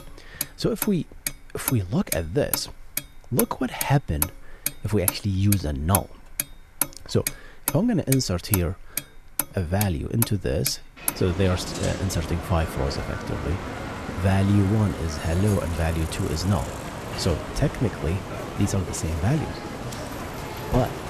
So if we if we look at this, look what happened if we actually use a null. So if I'm gonna insert here a value into this, so they are uh, inserting five rows effectively value one is hello and value two is null so technically these are the same values but